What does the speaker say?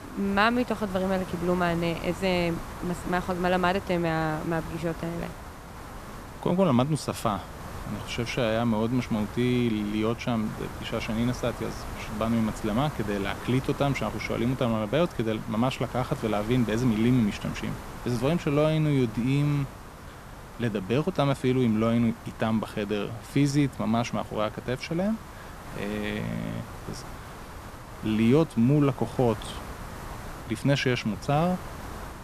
מה מתוך הדברים האלה קיבלו מענה? איזה, מה, יכול, מה למדתם מהפגישות מה האלה? קודם כל למדנו שפה, אני חושב שהיה מאוד משמעותי להיות שם בפגישה שאני נסעתי אז פשוט באנו עם מצלמה כדי להקליט אותם, שאנחנו שואלים אותם על הבעיות, כדי ממש לקחת ולהבין באיזה מילים הם משתמשים. וזה דברים שלא היינו יודעים לדבר אותם אפילו אם לא היינו איתם בחדר פיזית, ממש מאחורי הכתף שלהם. אז להיות מול לקוחות לפני שיש מוצר.